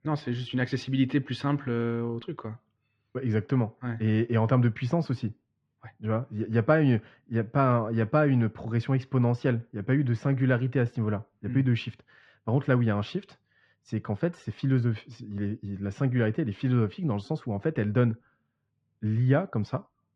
Non, c'est juste une accessibilité plus simple au truc, quoi. Ouais, exactement. Ouais. Et, et en termes de puissance aussi. il ouais. n'y a pas, il y a pas, il a, a pas une progression exponentielle. Il n'y a pas eu de singularité à ce niveau-là. Il n'y a mmh. pas eu de shift. Par contre, là où il y a un shift. C'est qu'en fait, c'est philosoph... La singularité elle est philosophique dans le sens où en fait, elle donne l'IA comme ça,